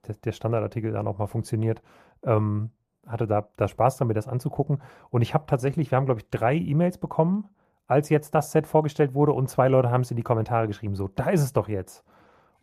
des Standardartikels dann auch mal funktioniert. Ähm, hatte da, da Spaß damit, das anzugucken. Und ich habe tatsächlich, wir haben glaube ich drei E-Mails bekommen, als jetzt das Set vorgestellt wurde und zwei Leute haben es in die Kommentare geschrieben. So, da ist es doch jetzt.